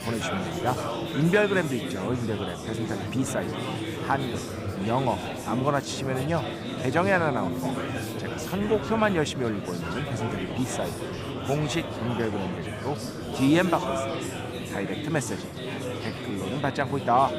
보내주시면 됩니다. 인별그램도 있죠. 인별그램 배승탁의 비사이드 한글 영어 아무거나 치시면은요 계정에 하나 나옵니다 제가 선곡표만 열심히 올리고 있는 배승탁의 비사이드 공식 인별그램 계정으로 DM 받고 있습니다 다이렉트 메시지 댓글로는 받지 않고 있다